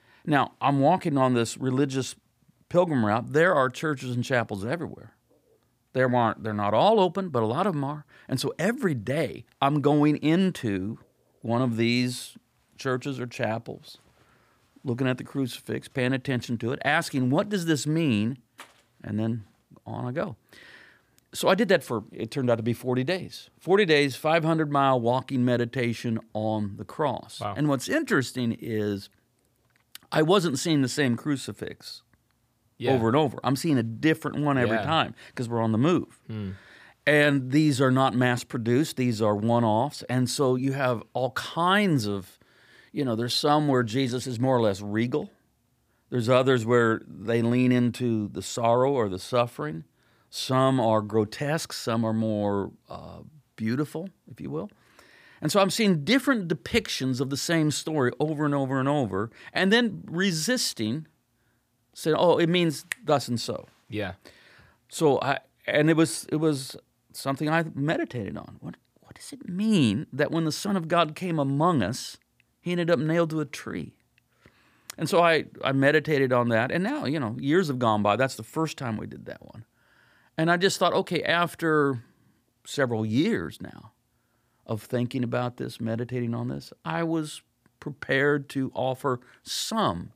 now i'm walking on this religious pilgrim route there are churches and chapels everywhere they're not all open but a lot of them are and so every day i'm going into one of these Churches or chapels, looking at the crucifix, paying attention to it, asking, what does this mean? And then on I go. So I did that for, it turned out to be 40 days. 40 days, 500 mile walking meditation on the cross. Wow. And what's interesting is I wasn't seeing the same crucifix yeah. over and over. I'm seeing a different one every yeah. time because we're on the move. Mm. And these are not mass produced, these are one offs. And so you have all kinds of you know there's some where jesus is more or less regal there's others where they lean into the sorrow or the suffering some are grotesque some are more uh, beautiful if you will and so i'm seeing different depictions of the same story over and over and over and then resisting saying oh it means thus and so yeah so i and it was it was something i meditated on what, what does it mean that when the son of god came among us he ended up nailed to a tree. And so I, I meditated on that. And now, you know, years have gone by. That's the first time we did that one. And I just thought, okay, after several years now of thinking about this, meditating on this, I was prepared to offer some